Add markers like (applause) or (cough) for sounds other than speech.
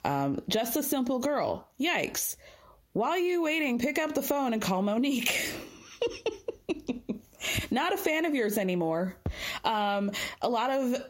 just a simple girl. Yikes while you waiting pick up the phone and call monique (laughs) not a fan of yours anymore um, a lot of